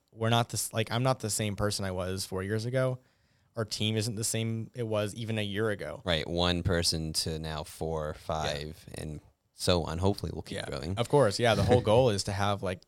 we're not this like i'm not the same person i was four years ago our team isn't the same it was even a year ago right one person to now four or five yeah. and so on hopefully we'll keep yeah. going of course yeah the whole goal is to have like